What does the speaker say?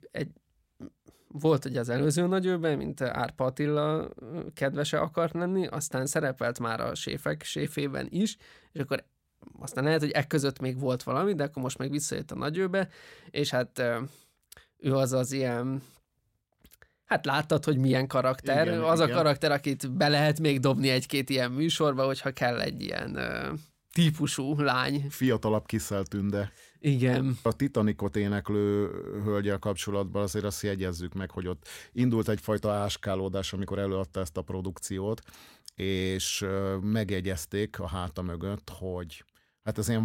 egy... Volt, hogy az előző nagyobb, mint Árpa Attila kedvese akart lenni, aztán szerepelt már a séfek séfében is, és akkor aztán lehet, hogy között még volt valami, de akkor most meg visszajött a nagyőbe, és hát ő az az ilyen. Hát láttad, hogy milyen karakter. Igen, az igen. a karakter, akit be lehet még dobni egy-két ilyen műsorba, hogyha kell egy ilyen típusú lány. Fiatalabb tünde. Igen. A titanikot éneklő hölgyel kapcsolatban azért azt jegyezzük meg, hogy ott indult egyfajta áskálódás, amikor előadta ezt a produkciót, és megegyezték a háta mögött, hogy Hát az én